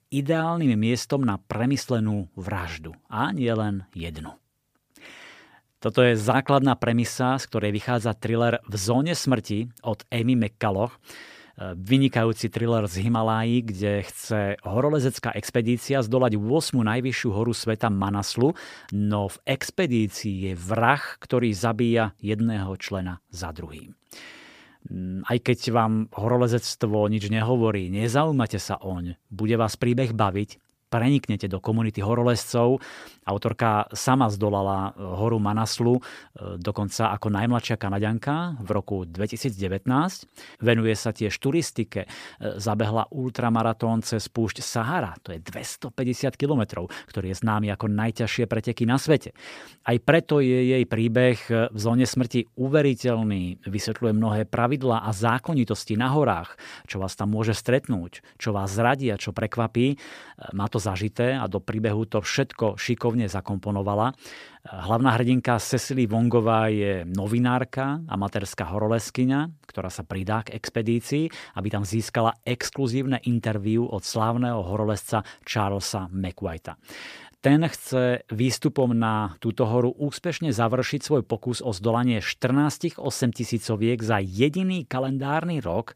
ideálnym miestom na premyslenú vraždu? A nie len jednu. Toto je základná premisa, z ktorej vychádza thriller V zóne smrti od Amy McCulloch vynikajúci thriller z Himalají, kde chce horolezecká expedícia zdolať 8. najvyššiu horu sveta Manaslu, no v expedícii je vrah, ktorý zabíja jedného člena za druhým. Aj keď vám horolezectvo nič nehovorí, nezaujímate sa oň, bude vás príbeh baviť, preniknete do komunity horolescov. Autorka sama zdolala horu Manaslu, dokonca ako najmladšia kanadianka v roku 2019. Venuje sa tiež turistike. Zabehla ultramaratón cez púšť Sahara, to je 250 km, ktorý je známy ako najťažšie preteky na svete. Aj preto je jej príbeh v zóne smrti uveriteľný, vysvetľuje mnohé pravidlá a zákonitosti na horách, čo vás tam môže stretnúť, čo vás zradí a čo prekvapí. Má to zažité a do príbehu to všetko šikovne zakomponovala. Hlavná hrdinka Cecily Vongová je novinárka, amatérska horoleskyňa, ktorá sa pridá k expedícii, aby tam získala exkluzívne interviu od slávneho horolezca Charlesa McWhitea. Ten chce výstupom na túto horu úspešne završiť svoj pokus o zdolanie 14 tisícoviek za jediný kalendárny rok,